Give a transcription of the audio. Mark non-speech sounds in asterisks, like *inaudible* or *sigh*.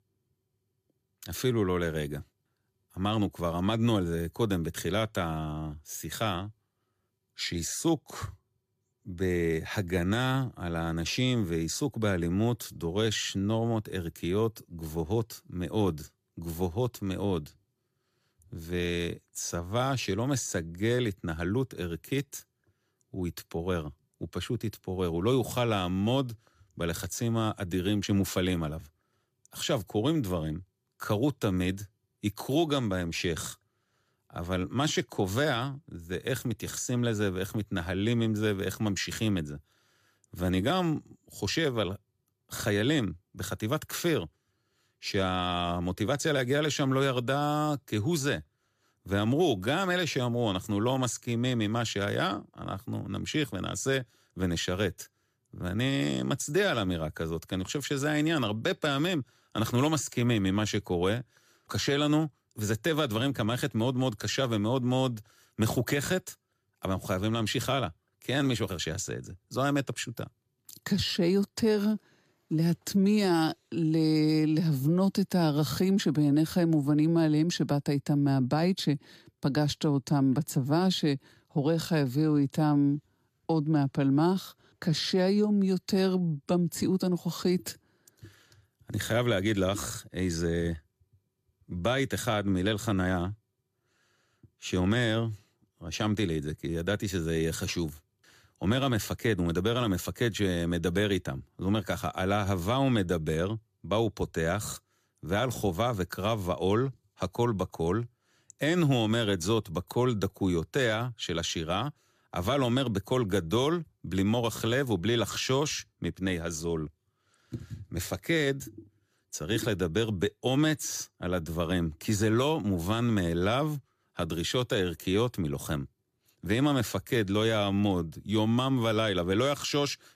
אפילו לא לרגע. אמרנו כבר, עמדנו על זה קודם בתחילת השיחה, שעיסוק בהגנה על האנשים ועיסוק באלימות דורש נורמות ערכיות גבוהות מאוד. גבוהות מאוד. וצבא שלא מסגל התנהלות ערכית, הוא יתפורר. הוא פשוט יתפורר, הוא לא יוכל לעמוד בלחצים האדירים שמופעלים עליו. עכשיו, קורים דברים, קרו תמיד, יקרו גם בהמשך, אבל מה שקובע זה איך מתייחסים לזה, ואיך מתנהלים עם זה, ואיך ממשיכים את זה. ואני גם חושב על חיילים בחטיבת כפיר, שהמוטיבציה להגיע לשם לא ירדה כהוא זה. ואמרו, גם אלה שאמרו, אנחנו לא מסכימים עם מה שהיה, אנחנו נמשיך ונעשה ונשרת. ואני מצדיע על אמירה כזאת, כי אני חושב שזה העניין. הרבה פעמים אנחנו לא מסכימים עם מה שקורה, קשה לנו, וזה טבע הדברים, כי המערכת מאוד מאוד קשה ומאוד מאוד מחוככת, אבל אנחנו חייבים להמשיך הלאה, כי אין מישהו אחר שיעשה את זה. זו האמת הפשוטה. קשה יותר. להטמיע, ל... להבנות את הערכים שבעיניך הם מובנים מעליהם, שבאת איתם מהבית, שפגשת אותם בצבא, שהוריך הביאו איתם עוד מהפלמ"ח, קשה היום יותר במציאות הנוכחית. אני חייב להגיד לך איזה בית אחד מליל חניה שאומר, רשמתי לי את זה כי ידעתי שזה יהיה חשוב. אומר המפקד, הוא מדבר על המפקד שמדבר איתם. הוא אומר ככה, על אהבה הוא מדבר, בה הוא פותח, ועל חובה וקרב ועול, הכל בכל. אין הוא אומר את זאת בכל דקויותיה של השירה, אבל אומר בכל גדול, בלי מורח לב ובלי לחשוש מפני הזול. מפקד, *מפקד*, *מפקד* צריך לדבר באומץ על הדברים, כי זה לא מובן מאליו הדרישות הערכיות מלוחם. ואם המפקד לא יעמוד יומם ולילה ולא יחשוש